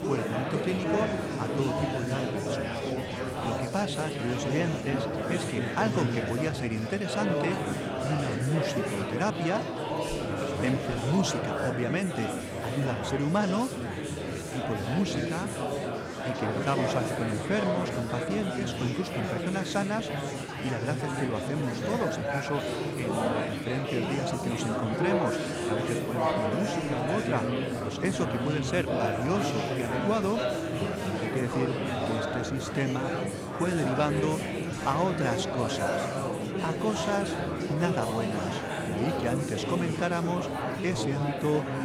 fuera del ámbito clínico a todo tipo ya de personas. Lo que pasa, queridos oyentes, es que algo que podía ser interesante, una musicoterapia, porque sabemos que la música obviamente ayuda al ser humano, el tipo de música, y que empezaba a usarse con enfermos, con pacientes o incluso con personas sanas, y la verdad es que lo hacemos todos, incluso en los diferentes días en que nos encontremos, que a veces ponemos una música u otra, pues eso que puede ser valioso y adecuado, pues la verdad es que hay que decir que este sistema fue derivando a otras cosas, a cosas nada buenas. De ahí que antes comentáramos ese ámbito